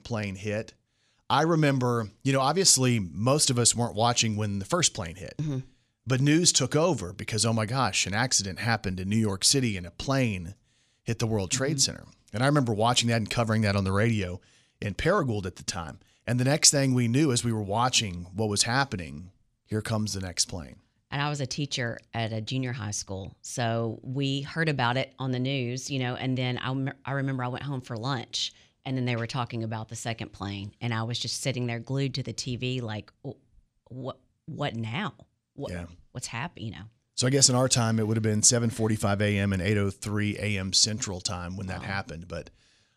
plane hit. I remember, you know, obviously most of us weren't watching when the first plane hit. Mm-hmm. But news took over because oh my gosh, an accident happened in New York City and a plane hit the World Trade mm-hmm. Center. And I remember watching that and covering that on the radio in Paragould at the time. And the next thing we knew as we were watching what was happening, here comes the next plane. And I was a teacher at a junior high school, so we heard about it on the news, you know. And then I, I, remember I went home for lunch, and then they were talking about the second plane, and I was just sitting there glued to the TV, like, what, what now? What, yeah. What's happening? You know. So I guess in our time it would have been 7:45 a.m. and 8:03 a.m. Central Time when that oh. happened. But